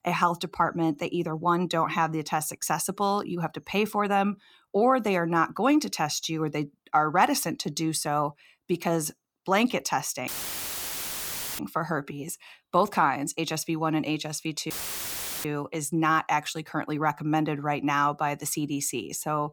a health department, they either one, don't have the tests accessible, you have to pay for them, or they are not going to test you or they are reticent to do so because blanket testing for herpes both kinds hsv-1 and hsv-2 is not actually currently recommended right now by the cdc so